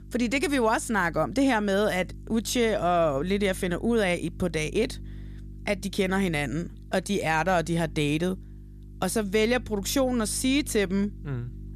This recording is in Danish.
Fordi det kan vi jo også snakke om. Det her med, at Uche og Lydia finder ud af I på dag et, at de kender hinanden, og de er der, og de har datet. Og så vælger produktionen at sige til dem,